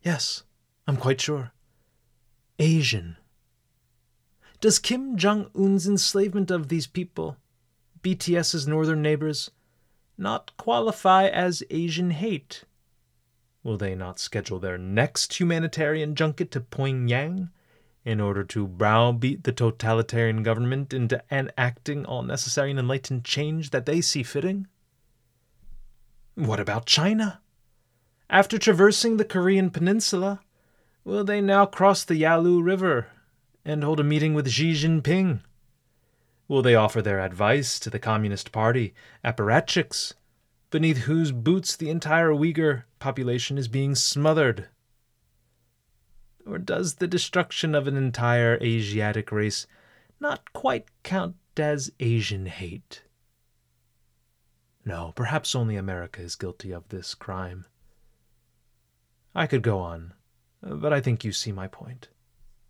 Yes, I'm quite sure. Asian. Does Kim Jong un's enslavement of these people, BTS's northern neighbors, not qualify as Asian hate? Will they not schedule their next humanitarian junket to Poingyang? In order to browbeat the totalitarian government into enacting all necessary and enlightened change that they see fitting? What about China? After traversing the Korean Peninsula, will they now cross the Yalu River and hold a meeting with Xi Jinping? Will they offer their advice to the Communist Party apparatchiks, beneath whose boots the entire Uyghur population is being smothered? Or does the destruction of an entire Asiatic race not quite count as Asian hate? No, perhaps only America is guilty of this crime. I could go on, but I think you see my point.